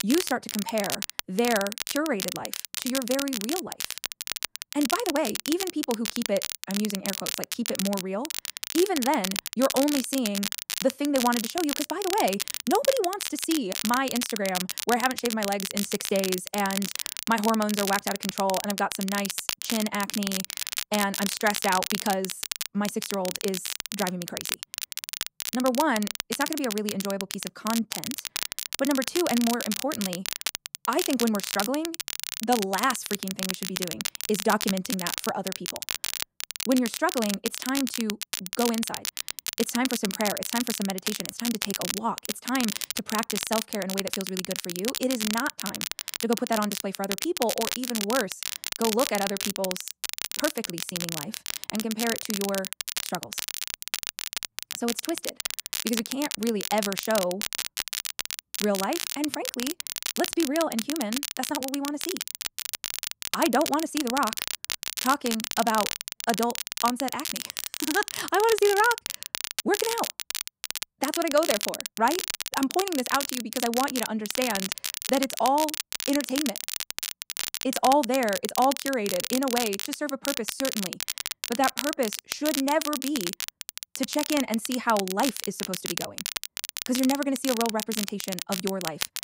you start to compare their curated life to your very real life. And by the way, even people who keep it, I'm using air quotes, like keep it more real, even then, you're only seeing the thing they wanted to show you. Because by the way, nobody wants to see my Instagram where I haven't shaved my legs in six days and my hormones are whacked out of control and I've got some nice chin acne and I'm stressed out because my six year old is driving me crazy. Number one, it's not gonna be a really enjoyable piece of content. But number two, and more importantly, I think when we're struggling, the last freaking thing we should be doing is documenting that for other people. When you're struggling, it's time to go inside. It's time for some prayer. It's time for some meditation. It's time to take a walk. It's time to practice self care in a way that feels really good for you. It is not time to go put that on display for other people, or even worse, Go look at other people's perfectly seeming life and compare it to your struggles. So it's twisted because we can't really ever show real life. And frankly, let's be real and human. That's not what we want to see. I don't want to see The Rock talking about adult onset acne. I want to see The Rock working out. That's what I go there for, right? I'm pointing this out to you because I want you to understand that it's all entertainment. It's all there, it's all curated in a way to serve a purpose, certainly. But that purpose should never be to check in and see how life is supposed to be going. Because you're never going to see a real representation of your life